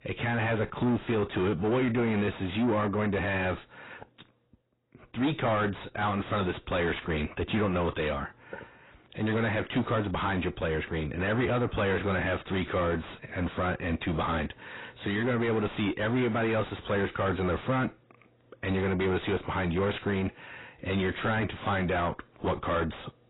It kind of has a clue feel to it, but what you're doing in this is you are going to have three cards out in front of this player screen that you don't know what they are. And you're going to have two cards behind your player screen and every other player is going to have three cards in front and two behind. So you're going to be able to see everybody else's player's cards in their front. And you're going to be able to see what's behind your screen. And you're trying to find out what cards